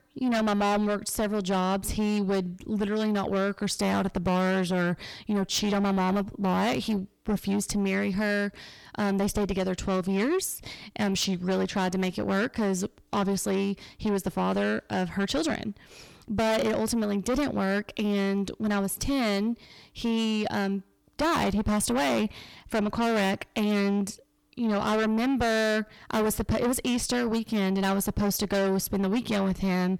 You know, my mom worked several jobs. He would literally not work or stay out at the bars or you know cheat on my mom a lot. He refused to marry her. Um, they stayed together twelve years. Um, she really tried to make it work because obviously he was the father of her children, but it ultimately didn't work. And when I was ten, he um, died. He passed away from a car wreck and you know, I remember I was, suppo- it was Easter weekend and I was supposed to go spend the weekend with him,